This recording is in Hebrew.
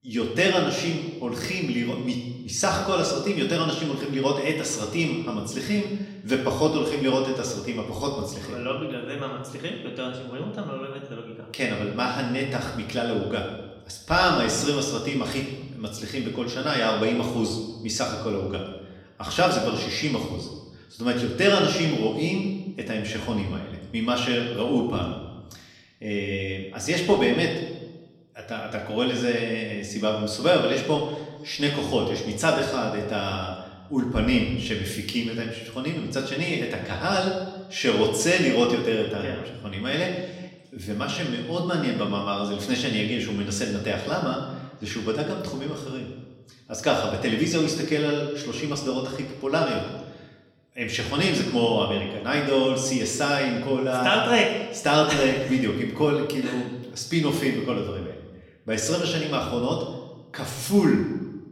יותר אנשים הולכים לראות, מסך כל הסרטים, יותר אנשים הולכים לראות את הסרטים המצליחים, ופחות הולכים לראות את הסרטים הפחות מצליחים. אבל לא בגלל זה מה מהמצליחים, כי יותר אנשים רואים אותם ולא רואים את הלוגיקה. כן, אבל מה הנתח מכלל העוגה? אז פעם ה-20 הסרטים הכי מצליחים בכל שנה היה 40% אחוז מסך הכל העוגה. עכשיו זה כבר 60%. אחוז. זאת אומרת, יותר אנשים רואים את ההמשכונים האלה, ממה שראו פעם. אז יש פה באמת, אתה, אתה קורא לזה סיבה ומסובר, אבל יש פה שני כוחות. יש מצד אחד את האולפנים שמפיקים את ההמשכונים, ומצד שני את הקהל שרוצה לראות יותר את ההמשכונים כן. האלה. ומה שמאוד מעניין במאמר הזה, לפני שאני אגיע שהוא מנסה לנתח למה, זה שהוא בדק גם תחומים אחרים. אז ככה, בטלוויזיה הוא הסתכל על 30 הסדרות הכי פופולריות. המשכונים זה כמו American Idol, CSI, עם כל ה... סטארטרק. סטארטרק, בדיוק, עם כל, כאילו, ספינופים וכל הדברים האלה. ב-20 השנים האחרונות, כפול